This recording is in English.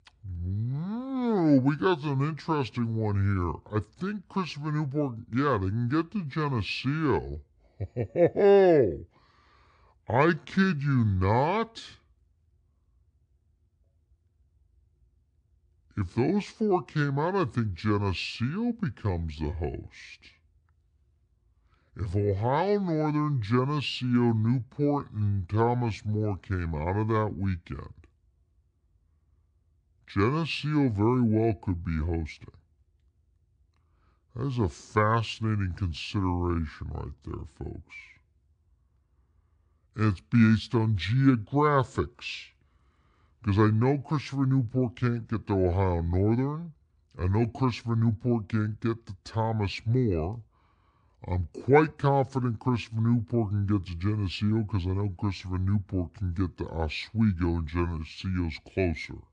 Mm, we got an interesting one here. I think Christopher Newport, yeah, they can get to Geneseo. Oh, I kid you not. If those four came out, I think Geneseo becomes the host. If Ohio Northern, Geneseo, Newport, and Thomas More came out of that weekend, Geneseo very well could be hosting. That is a fascinating consideration, right there, folks. And it's based on geographics. Because I know Christopher Newport can't get to Ohio Northern. I know Christopher Newport can't get to Thomas Moore. I'm quite confident Christopher Newport can get to Geneseo because I know Christopher Newport can get to Oswego and Geneseo is closer.